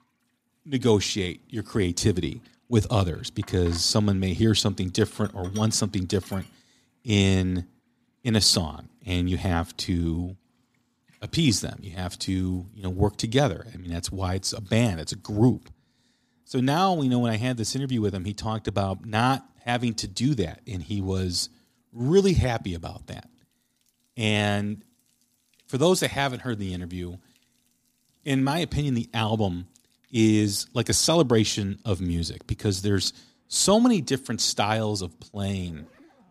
negotiate your creativity with others because someone may hear something different or want something different in in a song and you have to appease them you have to you know work together i mean that's why it's a band it's a group so now you know when i had this interview with him he talked about not having to do that and he was really happy about that and for those that haven't heard the interview in my opinion the album is like a celebration of music because there's so many different styles of playing